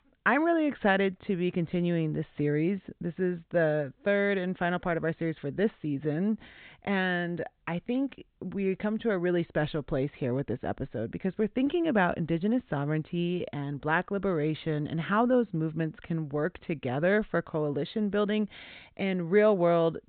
I'm really excited to be continuing this series. This is the third and final part of our series for this season. And I think we come to a really special place here with this episode because we're thinking about Indigenous sovereignty and Black liberation and how those movements can work together for coalition building in real world